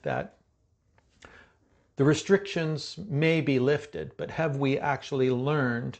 that. The restrictions may be lifted, but have we actually learned